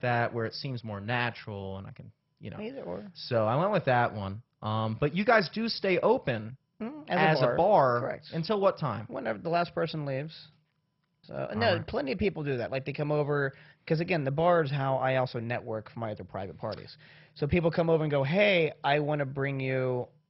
that, where it seems more natural, and I can, you know. Me either or. So I went with that one, um, but you guys do stay open mm, as, as a bar, a bar until what time? Whenever the last person leaves. So no, right. plenty of people do that. Like they come over because again, the bar is how I also network for my other private parties. So people come over and go, "Hey, I want to bring you."